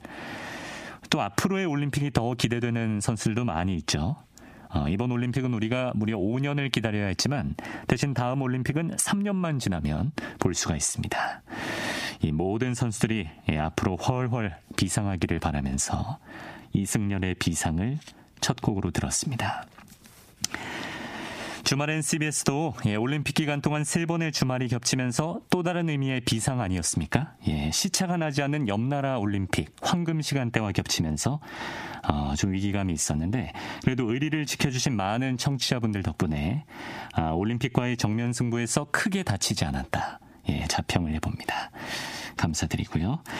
또 앞으로의 올림픽이 더 기대되는 선수들도 많이 있죠. 어, 이번 올림픽은 우리가 무려 5년을 기다려야 했지만 대신 다음 올림픽은 3년만 지나면 볼 수가 있습니다. 이 모든 선수들이 예, 앞으로 훨훨 비상하기를 바라면서 이승열의 비상을 첫 곡으로 들었습니다. 주말엔 CBS도 예, 올림픽 기간 동안 세 번의 주말이 겹치면서 또 다른 의미의 비상 아니었습니까? 예, 시차가 나지 않는 옆나라 올림픽 황금 시간대와 겹치면서. 어, 좀 위기감이 있었는데, 그래도 의리를 지켜주신 많은 청취자분들 덕분에, 아, 올림픽과의 정면승부에서 크게 다치지 않았다. 예, 자평을 해봅니다. 감사드리고요.